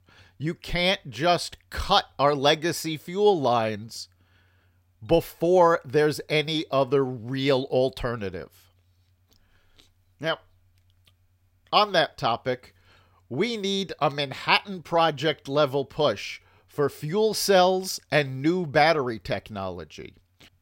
You can't just cut our legacy fuel lines. Before there's any other real alternative. Now, on that topic, we need a Manhattan Project level push for fuel cells and new battery technology.